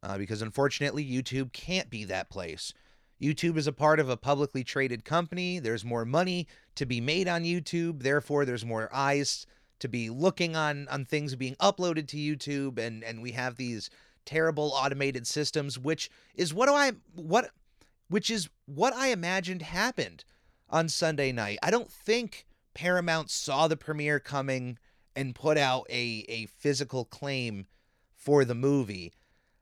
Uh, because unfortunately YouTube can't be that place. YouTube is a part of a publicly traded company. There's more money to be made on YouTube, therefore there's more eyes to be looking on, on things being uploaded to YouTube and, and we have these terrible automated systems, which is what do I what which is what I imagined happened on Sunday night. I don't think Paramount saw the premiere coming and put out a, a physical claim for the movie.